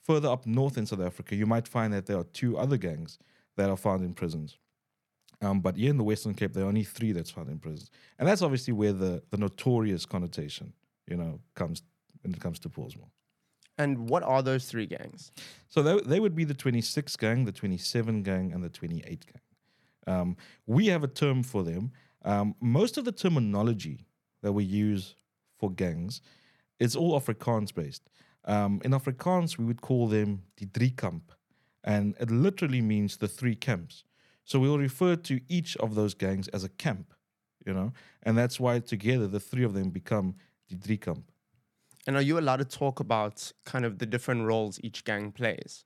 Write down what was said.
further up north in South Africa, you might find that there are two other gangs that are found in prisons. Um, but here in the Western Cape, there are only three that's found in prisons, and that's obviously where the, the notorious connotation, you know, comes when it comes to Poolsmore. And what are those three gangs? So they, they would be the 26 gang, the 27 gang, and the 28 gang. Um, we have a term for them. Um, most of the terminology that we use for gangs is all afrikaans-based. Um, in afrikaans, we would call them the drie kamp, and it literally means the three camps. so we'll refer to each of those gangs as a camp, you know, and that's why together the three of them become the drie kamp. and are you allowed to talk about kind of the different roles each gang plays?